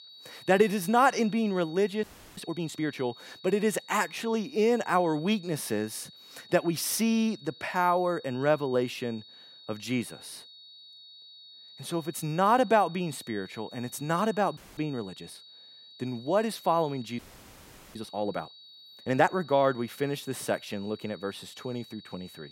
That it is not in being religious or being spiritual, but it is actually in our weaknesses that we see the power and revelation of Jesus. And so if it's not about being spiritual and it's not about being religious, then what is following Jesus all about? And in that regard, we finish this section looking at verses 20 through